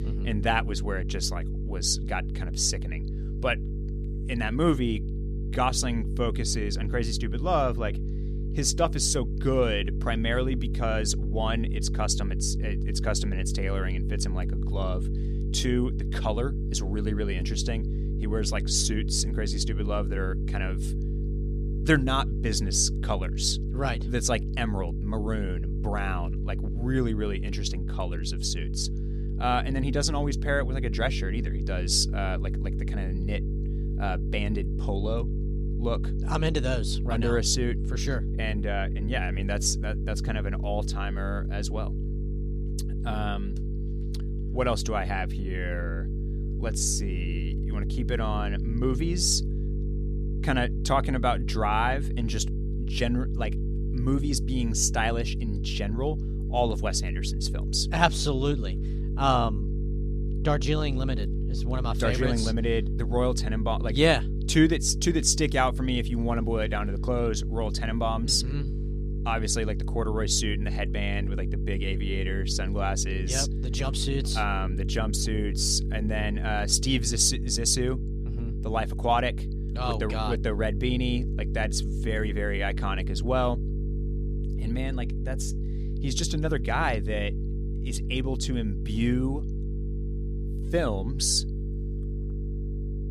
And that was where it just like was got kind of sickening. But in that movie, Gosling focuses on Crazy Stupid Love, like his stuff is so good, primarily because one, it's custom, it's it, it's custom and it's tailoring and fits him like a glove. Two, the color is really, really interesting. He wears like suits in Crazy Stupid Love that are kind of they're not business colors right that's like emerald, maroon, brown, like really really interesting colors of suits. Uh, and then he doesn't always pair it with like a dress shirt either. he does uh, like like the kind of knit uh, banded polo look I'm into those right Under now. a suit for sure and uh, and yeah, I mean that's that, that's kind of an all timer as well. Um, what else do I have here? Let's see you want to keep it on movies. Kind of talking about drive and just general like movies being stylish in general. All of Wes Anderson's films, absolutely. Um, Darjeeling Limited is one of my Darjeeling favorites. Darjeeling Limited, the Royal Tenenbaum. Like, yeah, two that's two that stick out for me. If you want to boil it down to the clothes, Royal Tenenbaums. Mm-hmm. Obviously, like the corduroy suit and the headband with like the big aviator sunglasses. Yep, the jumpsuits. Um, the jumpsuits, and then uh, Steve Ziss- Zissou, mm-hmm. The Life Aquatic. Oh, with, the, God. with the red beanie like that's very very iconic as well and man like that's he's just another guy that is able to imbue films